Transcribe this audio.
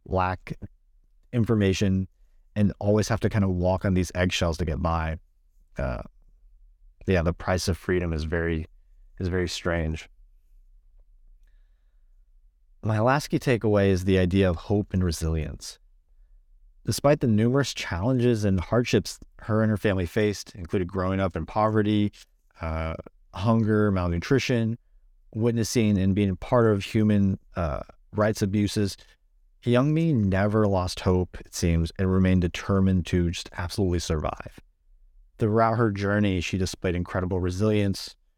lack information and always have to kind of walk on these eggshells to get by. Uh, yeah, the price of freedom is very is very strange. My last key takeaway is the idea of hope and resilience. Despite the numerous challenges and hardships her and her family faced, including growing up in poverty, uh, hunger, malnutrition, witnessing and being part of human uh, rights abuses, Young Mi never lost hope. It seems, and remained determined to just absolutely survive throughout her journey. She displayed incredible resilience,